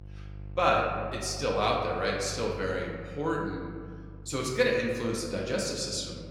but it's still out there right it's still very important. So it's going to influence the digestive system,